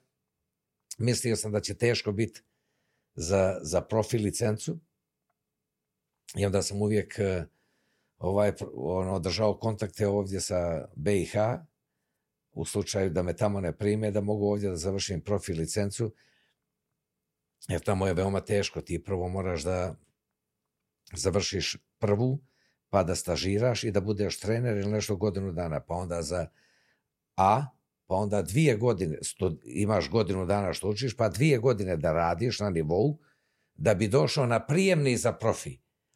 Mislio sam da će teško biti za, za profil licencu. I onda sam uvijek ovaj, ono, kontakte ovdje sa BiH u slučaju da me tamo ne prime, da mogu ovdje da završim profil licencu. Jer tamo je veoma teško, ti prvo moraš da završiš prvu, pa da stažiraš i da budeš trener ili nešto godinu dana pa onda za a pa onda dvije godine imaš godinu dana što učiš pa dvije godine da radiš na nivou da bi došao na prijemni za profi